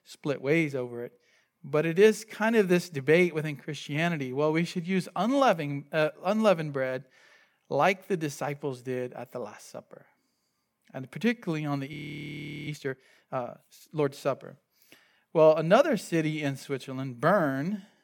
split ways over it. But it is kind of this debate within Christianity. Well, we should use unleavened, uh, unleavened bread, like the disciples did at the Last Supper, and particularly on the Easter uh, Lord's Supper. Well, another city in Switzerland, Bern,